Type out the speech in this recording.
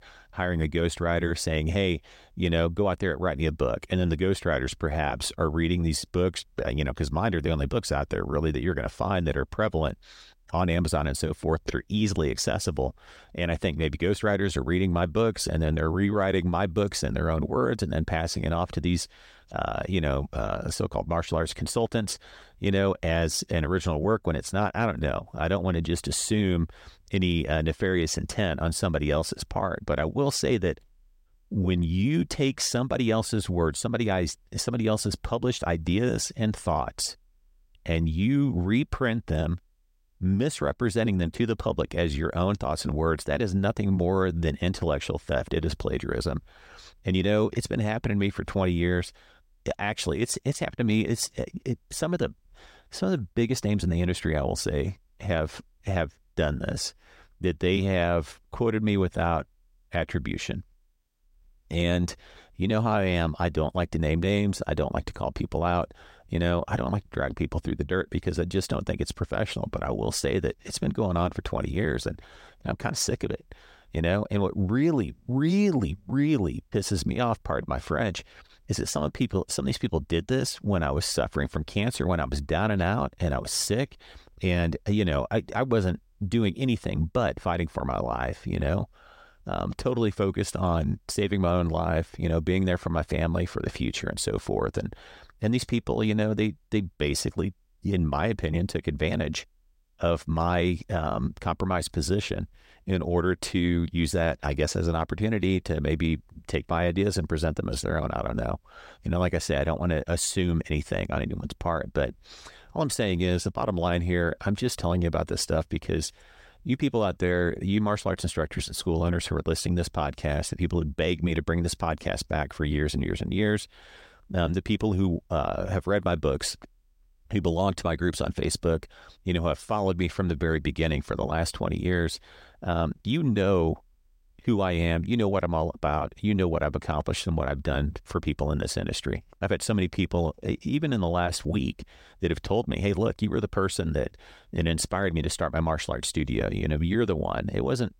hiring a ghostwriter saying hey you know go out there and write me a book and then the ghostwriters perhaps are reading these books you know because mine are the only books out there really that you're going to find that are prevalent on amazon and so forth that are easily accessible and i think maybe ghostwriters are reading my books and then they're rewriting my books in their own words and then passing it off to these uh, you know uh, so-called martial arts consultants you know as an original work when it's not i don't know i don't want to just assume any uh, nefarious intent on somebody else's part but i will say that when you take somebody else's words somebody somebody else's published ideas and thoughts and you reprint them misrepresenting them to the public as your own thoughts and words that is nothing more than intellectual theft it is plagiarism and you know it's been happening to me for 20 years actually it's it's happened to me it's it, some of the some of the biggest names in the industry i will say have have done this that they have quoted me without attribution and you know how i am i don't like to name names i don't like to call people out you know, I don't like to drag people through the dirt because I just don't think it's professional. But I will say that it's been going on for 20 years and I'm kind of sick of it, you know. And what really, really, really pisses me off part of my French is that some of the people some of these people did this when I was suffering from cancer, when I was down and out and I was sick. And, you know, I, I wasn't doing anything but fighting for my life, you know. Um, totally focused on saving my own life, you know, being there for my family, for the future, and so forth. And and these people, you know, they they basically, in my opinion, took advantage of my um, compromised position in order to use that, I guess, as an opportunity to maybe take my ideas and present them as their own. I don't know, you know, like I said, I don't want to assume anything on anyone's part, but all I'm saying is the bottom line here. I'm just telling you about this stuff because. You people out there, you martial arts instructors and school owners who are listening to this podcast, the people who begged me to bring this podcast back for years and years and years, um, the people who uh, have read my books, who belong to my groups on Facebook, you know, who have followed me from the very beginning for the last twenty years, um, you know. Who I am. You know what I'm all about. You know what I've accomplished and what I've done for people in this industry. I've had so many people, even in the last week, that have told me, hey, look, you were the person that it inspired me to start my martial arts studio. You know, you're the one. It wasn't.